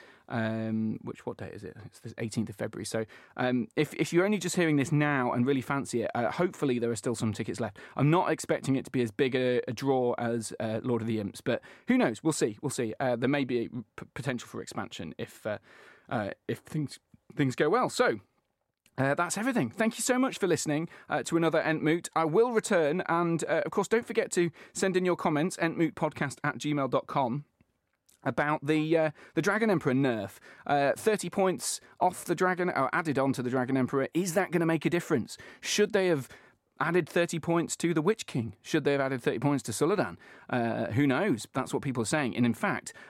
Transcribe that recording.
um, which? what day is it? It's the 18th of February. So um, if, if you're only just hearing this now and really fancy it, uh, hopefully there are still some tickets left. I'm not expecting it to be as big a, a draw as uh, Lord of the Imps, but who knows? We'll see. We'll see. Uh, there may be a p- potential for expansion if uh, uh, if things things go well so uh, that's everything thank you so much for listening uh, to another entmoot i will return and uh, of course don't forget to send in your comments entmootpodcast at gmail.com about the, uh, the dragon emperor nerf uh, 30 points off the dragon or added on to the dragon emperor is that going to make a difference should they have added 30 points to the Witch King, should they have added 30 points to Suladan. Uh, who knows? That's what people are saying. And in fact,